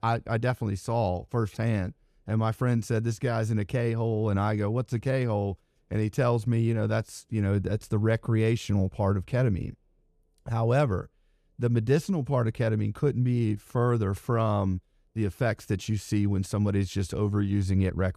I, I definitely saw firsthand. And my friend said, "This guy's in a K hole," and I go, "What's a K hole?" And he tells me, "You know, that's you know that's the recreational part of ketamine." However. The medicinal part of ketamine couldn't be further from the effects that you see when somebody's just overusing it